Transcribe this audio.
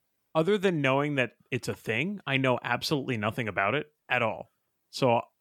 other than knowing that it's a thing i know absolutely nothing about it at all so